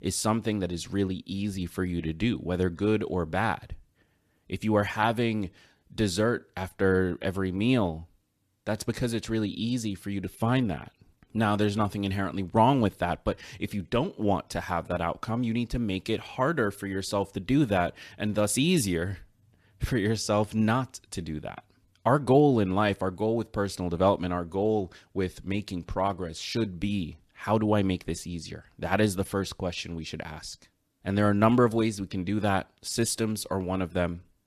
is something that is really easy for you to do, whether good or bad. If you are having dessert after every meal, that's because it's really easy for you to find that. Now, there's nothing inherently wrong with that. But if you don't want to have that outcome, you need to make it harder for yourself to do that and thus easier for yourself not to do that. Our goal in life, our goal with personal development, our goal with making progress should be how do I make this easier? That is the first question we should ask. And there are a number of ways we can do that. Systems are one of them.